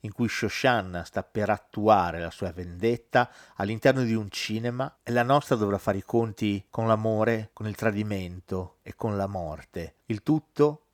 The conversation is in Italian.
in cui Shoshan sta per attuare la sua vendetta all'interno di un cinema, e la nostra dovrà fare i conti con l'amore, con il tradimento e con la morte. Il tutto.